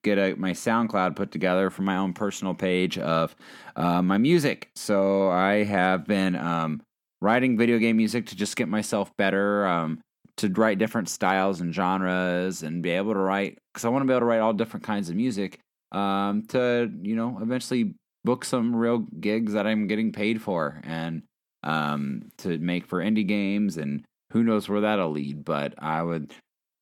get a, my soundcloud put together for my own personal page of uh, my music so i have been um, writing video game music to just get myself better um, to write different styles and genres and be able to write because i want to be able to write all different kinds of music um, to you know eventually book some real gigs that i'm getting paid for and um, to make for indie games and who knows where that'll lead but i would